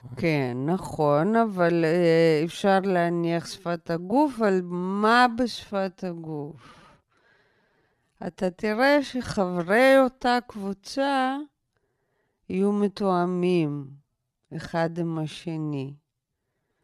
כן, נכון, אבל אפשר להניח שפת הגוף, אבל מה בשפת הגוף? אתה תראה שחברי אותה קבוצה יהיו מתואמים אחד עם השני.